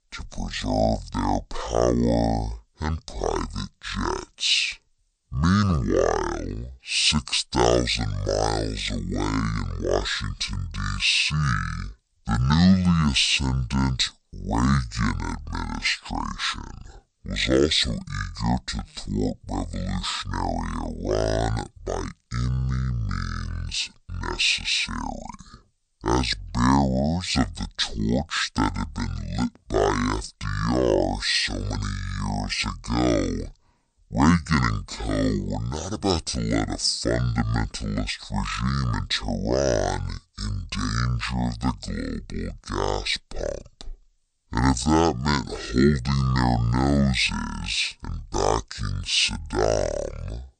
to preserve their power and private jets. Meanwhile, 6,000 miles away in Washington, D.C., the newly ascendant Reagan administration was also eager to thwart revolutionary Iran by any means necessary. As bearers of the torch that had been lit by FDR so many years ago, Reagan and co. were not about to let a fundamentalist regime in Tehran endanger the global gas pump. And if that meant holding their noses and backing Saddam,